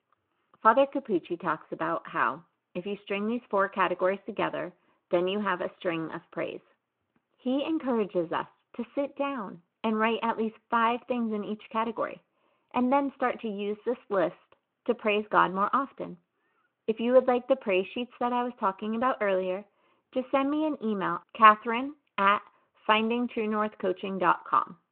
Father Capucci talks about how, if you string these four categories together, then you have a string of praise. He encourages us to sit down and write at least five things in each category, and then start to use this list to praise god more often if you would like the praise sheets that i was talking about earlier just send me an email catherine at findingtruenorthcoaching.com